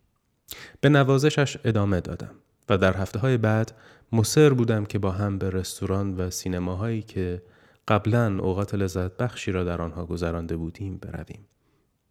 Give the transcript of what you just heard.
به نوازشش ادامه دادم و در هفته های بعد مصر بودم که با هم به رستوران و سینماهایی که قبلا اوقات لذت بخشی را در آنها گذرانده بودیم برویم